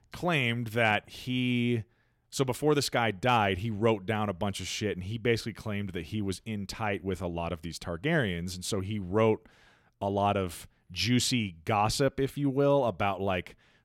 claimed that he. So before this guy died, he wrote down a bunch of shit and he basically claimed that he was in tight with a lot of these Targaryens and so he wrote a lot of juicy gossip if you will about like